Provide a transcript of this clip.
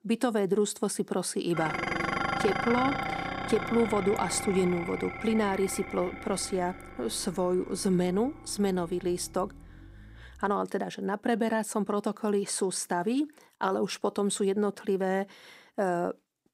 Bytové družstvo si prosí iba teplo, teplú vodu a studenú vodu. Plinári si pl- prosia svoju zmenu, zmenový lístok. Áno, ale teda, že na preberacom protokoly sú stavy, ale už potom sú jednotlivé,